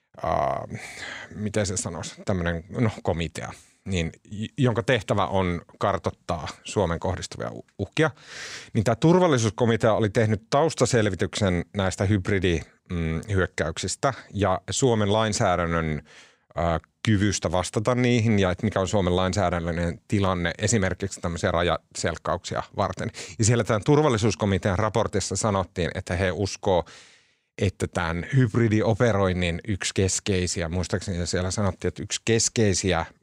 ä, miten se sanoisi, tämmöinen no, komitea. Niin, jonka tehtävä on kartottaa Suomen kohdistuvia uhkia, niin tämä turvallisuuskomitea oli tehnyt taustaselvityksen näistä hybridihyökkäyksistä ja Suomen lainsäädännön äh, kyvystä vastata niihin, ja että mikä on Suomen lainsäädännöllinen tilanne esimerkiksi tämmöisiä rajaselkkauksia varten. Ja siellä tämän turvallisuuskomitean raportissa sanottiin, että he uskoo, että tämän hybridioperoinnin yksi keskeisiä, muistaakseni siellä sanottiin, että yksi keskeisiä,